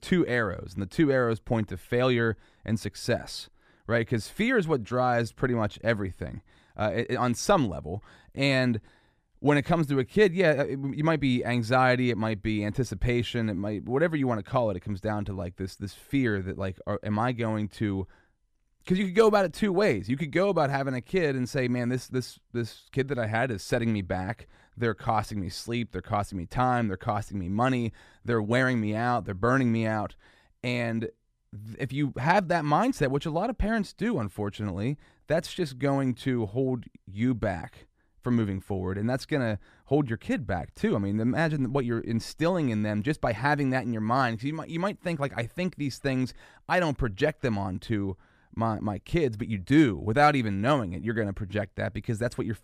two arrows and the two arrows point to failure and success, right? Because fear is what drives pretty much everything uh, it, on some level. And when it comes to a kid yeah it, it might be anxiety it might be anticipation it might whatever you want to call it it comes down to like this this fear that like are, am i going to cuz you could go about it two ways you could go about having a kid and say man this, this this kid that i had is setting me back they're costing me sleep they're costing me time they're costing me money they're wearing me out they're burning me out and if you have that mindset which a lot of parents do unfortunately that's just going to hold you back for moving forward and that's going to hold your kid back too i mean imagine what you're instilling in them just by having that in your mind you might, you might think like i think these things i don't project them onto my, my kids but you do without even knowing it you're going to project that because that's what you're